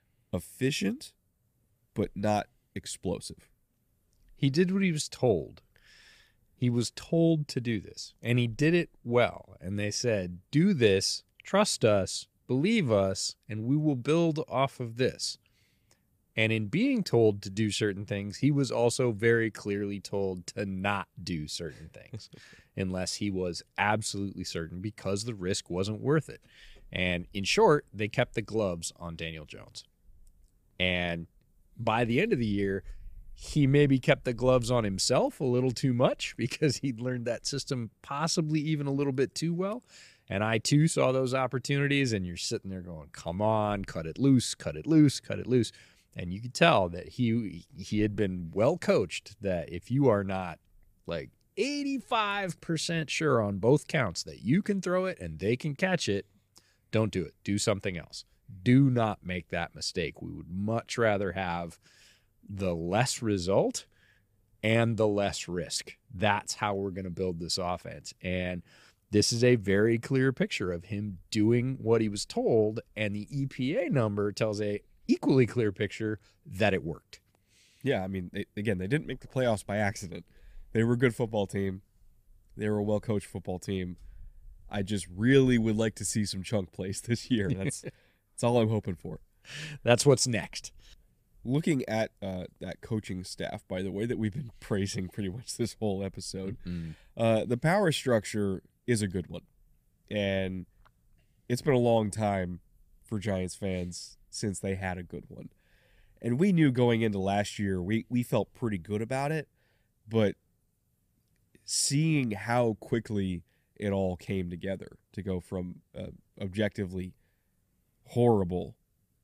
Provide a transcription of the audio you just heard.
efficient but not explosive. He did what he was told. He was told to do this and he did it well. And they said, Do this, trust us, believe us, and we will build off of this. And in being told to do certain things, he was also very clearly told to not do certain things unless he was absolutely certain because the risk wasn't worth it. And in short, they kept the gloves on Daniel Jones. And by the end of the year, he maybe kept the gloves on himself a little too much because he'd learned that system possibly even a little bit too well and i too saw those opportunities and you're sitting there going come on cut it loose cut it loose cut it loose and you could tell that he he had been well coached that if you are not like 85% sure on both counts that you can throw it and they can catch it don't do it do something else do not make that mistake we would much rather have the less result and the less risk that's how we're going to build this offense and this is a very clear picture of him doing what he was told and the epa number tells a equally clear picture that it worked yeah i mean they, again they didn't make the playoffs by accident they were a good football team they were a well coached football team i just really would like to see some chunk plays this year that's that's all i'm hoping for that's what's next looking at uh, that coaching staff by the way that we've been praising pretty much this whole episode mm-hmm. uh, the power structure is a good one and it's been a long time for giants fans since they had a good one and we knew going into last year we, we felt pretty good about it but seeing how quickly it all came together to go from objectively horrible